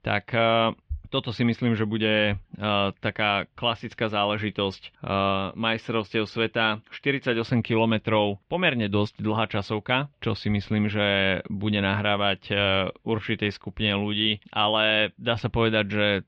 tak toto si myslím, že bude uh, taká klasická záležitosť uh, majstrovstiev sveta. 48 kilometrov, pomerne dosť dlhá časovka, čo si myslím, že bude nahrávať uh, určitej skupine ľudí, ale dá sa povedať, že